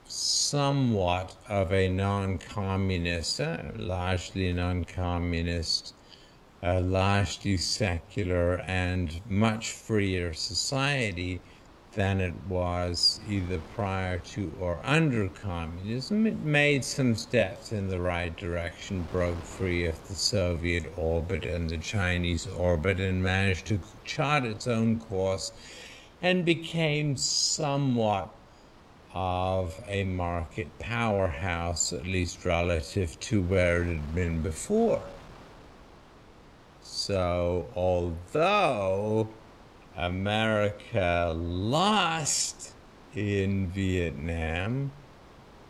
somewhat of a non-communist, uh, largely non-communist, a largely secular and much freer society than it was either prior to or under communism. It made some steps in the right direction, broke free of the Soviet orbit and the Chinese orbit and managed to chart its own course and became somewhat of a market powerhouse, at least relative to where it had been before. So although America lost in Vietnam,